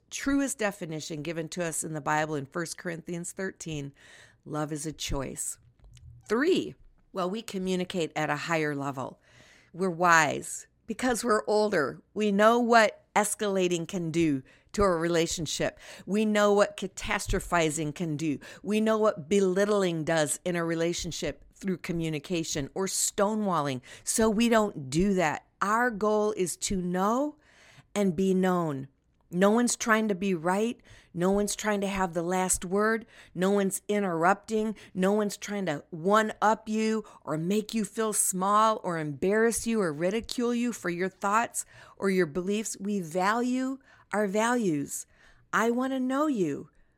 truest definition given to us in the Bible in 1 Corinthians 13. Love is a choice. Three, well, we communicate at a higher level. We're wise because we're older, we know what escalating can do to a relationship. We know what catastrophizing can do. We know what belittling does in a relationship through communication or stonewalling. So we don't do that. Our goal is to know and be known. No one's trying to be right. No one's trying to have the last word. No one's interrupting. No one's trying to one up you or make you feel small or embarrass you or ridicule you for your thoughts or your beliefs. We value our values. I wanna know you.